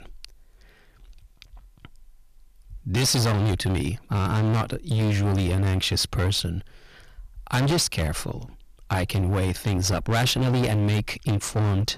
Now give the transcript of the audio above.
This is all new to me. Uh, I'm not usually an anxious person. I'm just careful. I can weigh things up rationally and make informed